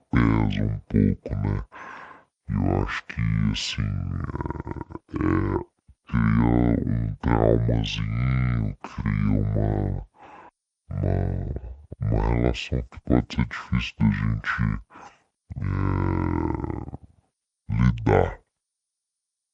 pesa um pouco né e eu acho que assim é, é cria um traumazinho cria uma uma uma relação que pode ser difícil da gente é, lidar